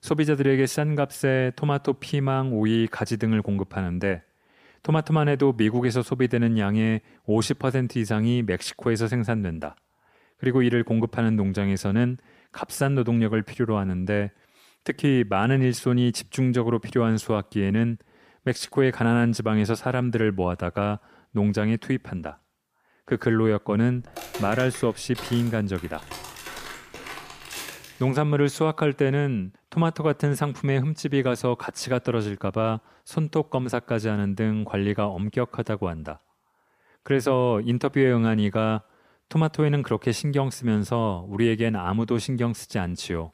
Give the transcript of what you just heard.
소비자들에게 싼 값에 토마토, 피망, 오이, 가지 등을 공급하는데 토마토만 해도 미국에서 소비되는 양의 50% 이상이 멕시코에서 생산된다. 그리고 이를 공급하는 농장에서는 값싼 노동력을 필요로 하는데 특히 많은 일손이 집중적으로 필요한 수확기에는 멕시코의 가난한 지방에서 사람들을 모아다가 농장에 투입한다. 그 근로 여건은 말할 수 없이 비인간적이다. 농산물을 수확할 때는 토마토 같은 상품에 흠집이 가서 가치가 떨어질까 봐 손톱 검사까지 하는 등 관리가 엄격하다고 한다. 그래서 인터뷰에 응한 이가 토마토에는 그렇게 신경 쓰면서 우리에겐 아무도 신경 쓰지 않지요